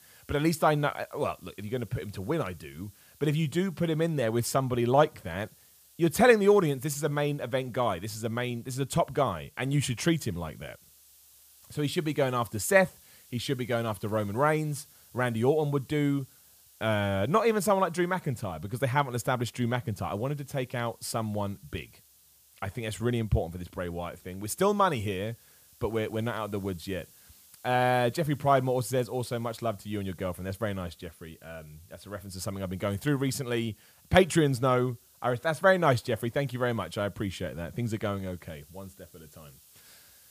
but at least I know. Well, look, if you're going to put him to win, I do. But if you do put him in there with somebody like that. You're telling the audience this is a main event guy. This is a main, this is a top guy, and you should treat him like that. So he should be going after Seth. He should be going after Roman Reigns. Randy Orton would do. Uh not even someone like Drew McIntyre, because they haven't established Drew McIntyre. I wanted to take out someone big. I think that's really important for this Bray Wyatt thing. We're still money here, but we're, we're not out of the woods yet. Uh Jeffrey Pride also says also much love to you and your girlfriend. That's very nice, Jeffrey. Um, that's a reference to something I've been going through recently. Patreons know. That's very nice, Jeffrey. Thank you very much. I appreciate that. Things are going okay, one step at a time.